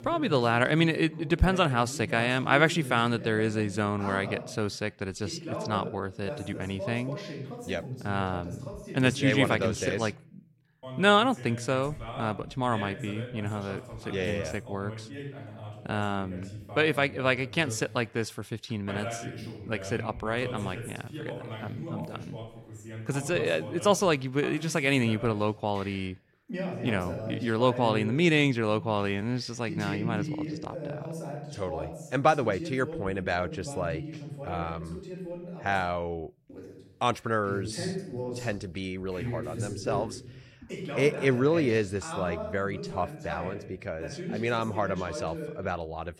probably the latter i mean it, it depends on how sick i am i've actually found that there is a zone where i get so sick that it's just it's not worth it to do anything yep um and that's Stay usually if i can days. sit like no i don't think so uh, but tomorrow might be you know how the sick, yeah, getting yeah, yeah. sick works um but if i like i can't sit like this for 15 minutes like sit upright i'm like yeah forget it i'm i'm done because it's a, it's also like you put, just like anything you put a low quality you know you're low quality in the meetings you're low quality and it's just like no nah, you might as well just opt out totally and by the way to your point about just like um how entrepreneurs tend to be really hard on themselves it it really is this like very tough balance because i mean i'm hard on myself about a lot of